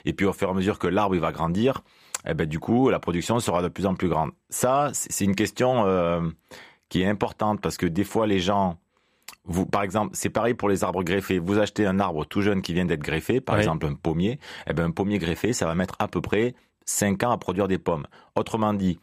et puis au fur et à mesure que l'arbre il va grandir, et eh ben du coup, la production sera de plus en plus grande. Ça c'est une question euh, qui est importante parce que des fois les gens vous par exemple, c'est pareil pour les arbres greffés. Vous achetez un arbre tout jeune qui vient d'être greffé, par ouais. exemple un pommier, et eh ben un pommier greffé, ça va mettre à peu près 5 ans à produire des pommes. Autrement dit,